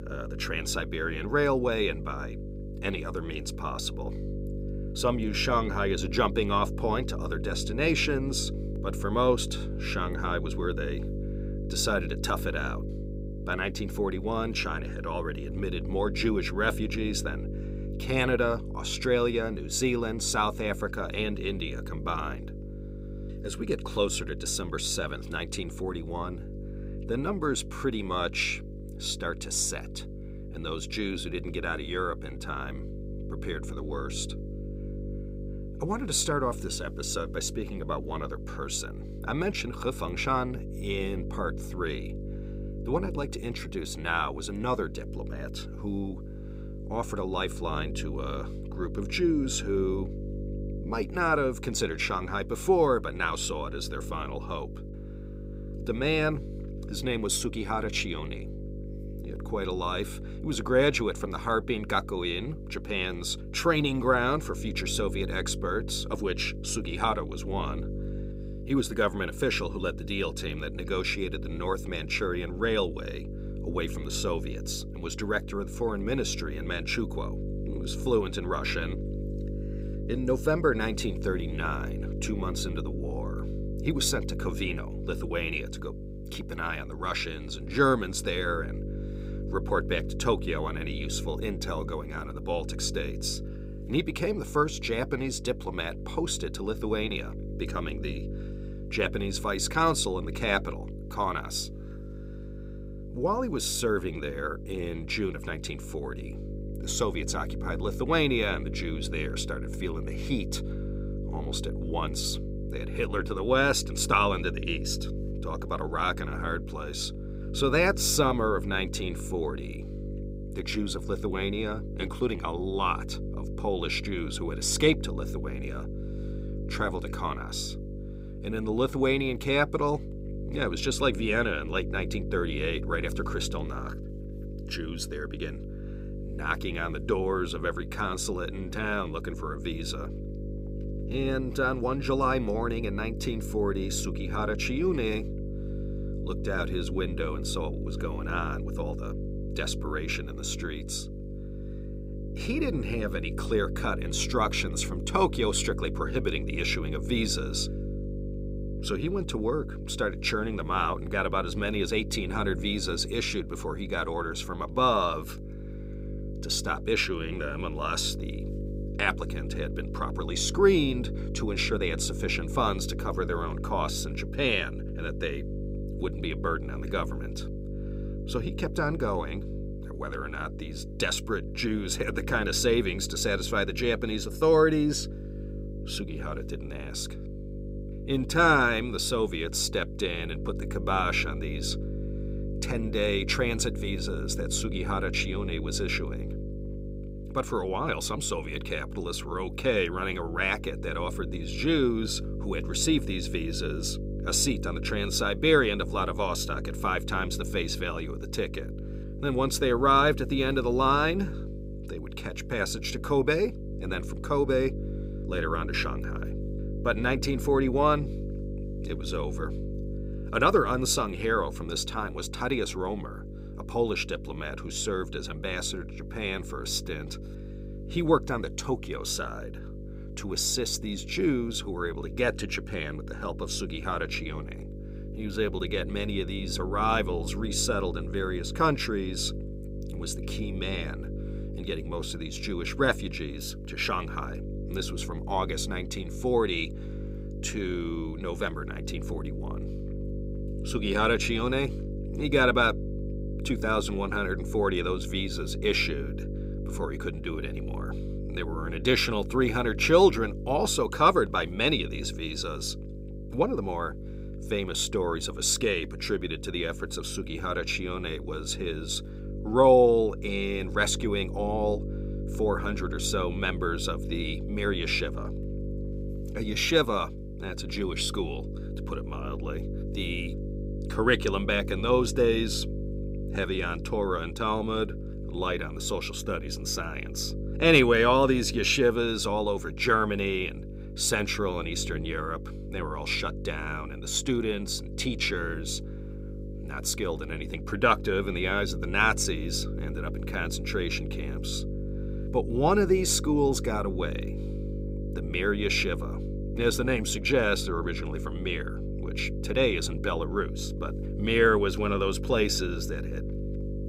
the Trans Siberian Railway, and by any other means possible. Some used Shanghai as a jumping off point to other destinations, but for most, Shanghai was where they decided to tough it out. By 1941, China had already admitted more Jewish refugees than Canada, Australia, New Zealand, South Africa, and India combined. As we get closer to December 7th, 1941, the numbers pretty much start to set, and those Jews who didn't get out of Europe in time prepared for the worst. I wanted to start off this episode by speaking about one other person. I mentioned He Feng Shan in part three. The one I'd like to introduce now was another diplomat who offered a lifeline to a group of Jews who. Might not have considered Shanghai before, but now saw it as their final hope. The man, his name was Sugihara Chioni. He had quite a life. He was a graduate from the Harbin Gakuin, Japan's training ground for future Soviet experts, of which Sugihara was one. He was the government official who led the deal team that negotiated the North Manchurian Railway away from the Soviets, and was director of the foreign ministry in Manchukuo. He was fluent in Russian. In November 1939, two months into the war, he was sent to Kovino, Lithuania, to go keep an eye on the Russians and Germans there and report back to Tokyo on any useful intel going on in the Baltic states. And he became the first Japanese diplomat posted to Lithuania, becoming the Japanese vice consul in the capital, Kaunas. While he was serving there in June of 1940, the Soviets occupied Lithuania and the Jews there started feeling the heat almost at once. They had Hitler to the west and Stalin to the east. Talk about a rock in a hard place. So that summer of 1940, the Jews of Lithuania, including a lot of Polish Jews who had escaped to Lithuania, traveled to Kaunas. And in the Lithuanian capital, yeah, it was just like Vienna in late 1938, right after Kristallnacht. Jews there began. Knocking on the doors of every consulate in town looking for a visa. And on one July morning in 1940, Sugihara Chiyune looked out his window and saw what was going on with all the desperation in the streets. He didn't have any clear cut instructions from Tokyo strictly prohibiting the issuing of visas. So he went to work, started churning them out, and got about as many as 1,800 visas issued before he got orders from above to stop issuing them unless the applicant had been properly screened to ensure they had sufficient funds to cover their own costs in Japan, and that they wouldn't be a burden on the government. So he kept on going. Whether or not these desperate Jews had the kind of savings to satisfy the Japanese authorities Sugihara didn't ask. In time the Soviets stepped in and put the kibosh on these Ten-day transit visas that Sugihara Chione was issuing. But for a while, some Soviet capitalists were okay running a racket that offered these Jews who had received these visas a seat on the Trans-Siberian of Vladivostok at five times the face value of the ticket. And then once they arrived at the end of the line, they would catch passage to Kobe and then from Kobe, later on to Shanghai. But in 1941, it was over. Another unsung hero from this time was Tadeusz Romer, a Polish diplomat who served as ambassador to Japan for a stint. He worked on the Tokyo side to assist these Jews who were able to get to Japan with the help of Sugihara Chione. He was able to get many of these arrivals resettled in various countries and was the key man in getting most of these Jewish refugees to Shanghai. And this was from August 1940 to November 1941. Sugihara Chione, he got about two thousand one hundred and forty of those visas issued before he couldn't do it anymore. And there were an additional three hundred children also covered by many of these visas. One of the more famous stories of escape attributed to the efforts of Sugihara Chione was his role in rescuing all four hundred or so members of the Mir Yeshiva. A yeshiva—that's a Jewish school, to put it mildly. The Curriculum back in those days, heavy on Torah and Talmud, light on the social studies and science. Anyway, all these yeshivas all over Germany and Central and Eastern Europe, they were all shut down, and the students and teachers, not skilled in anything productive in the eyes of the Nazis, ended up in concentration camps. But one of these schools got away, the mere yeshiva. As the name suggests, they're originally from Mir, which today is in Belarus. But Mir was one of those places that had